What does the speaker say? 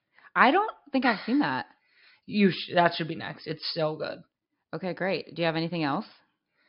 I don't think I've seen that. You sh- that should be next. It's so good. Okay, great. Do you have anything else